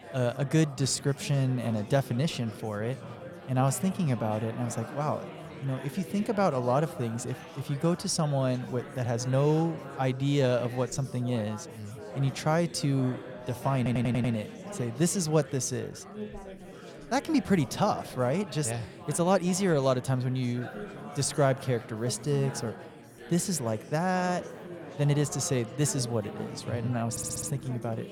a, a good description and a definition for it. Mm-hmm. And I was thinking about it and I was like, wow. You know, if you think about a lot of things, if if you go to someone with, that has no idea of what something is, mm-hmm. and you try to define it, say this is what this is, mm-hmm. that can be pretty tough, right? Just yeah. it's a lot easier a lot of times when you describe characteristics or this is like that than it is to say this is what it is, right? Mm-hmm. And I was thinking about it